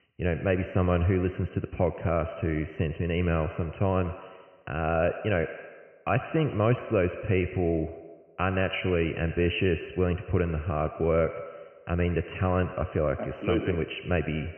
you know, maybe someone who listens to the podcast who sends me an email sometime, uh, you know, I think most of those people are naturally ambitious, willing to put in the hard work. I mean, the talent I feel like Absolutely. is something which maybe.